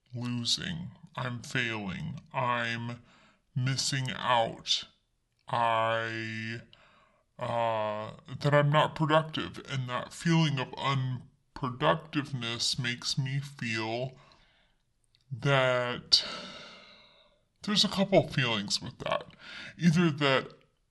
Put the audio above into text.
losing i'm failing i'm missing out i uh, that i'm not productive and that feeling of unproductiveness makes me feel that there's a couple of feelings with that either that